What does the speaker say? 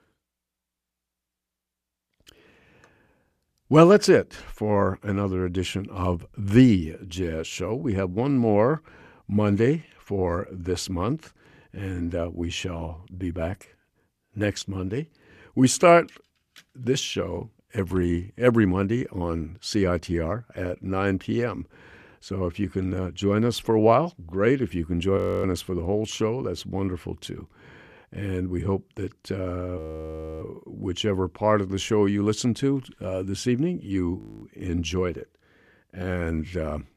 Well, that's it for another edition of The Jazz Show. We have one more Monday. For this month, and uh, we shall be back next Monday. We start this show every every Monday on CITR at 9 p.m. So if you can uh, join us for a while, great. If you can join us for the whole show, that's wonderful too. And we hope that uh, whichever part of the show you listened to uh, this evening, you enjoyed it. And uh,